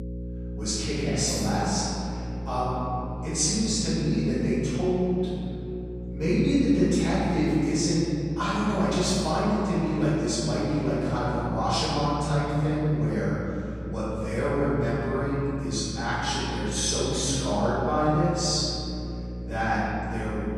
was kicking yes. Celeste. Um, it seems to me that they told. Maybe the detective isn't. I don't know. I just find it to be like this might be like kind of a Rashomon type thing where what they're remembering is actually they're so scarred by this that they're